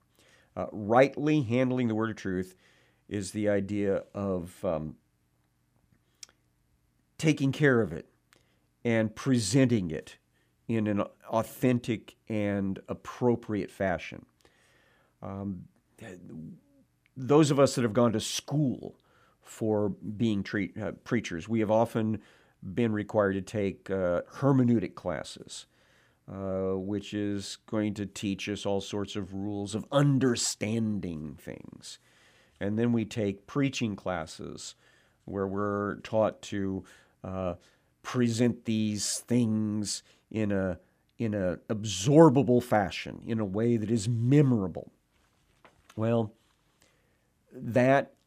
Uh, Rightly handling the word of truth is the idea of um, taking care of it and presenting it in an authentic and appropriate fashion. those of us that have gone to school for being treat, uh, preachers, we have often been required to take uh, hermeneutic classes, uh, which is going to teach us all sorts of rules of understanding things. And then we take preaching classes where we're taught to uh, present these things in an in a absorbable fashion, in a way that is memorable. Well, that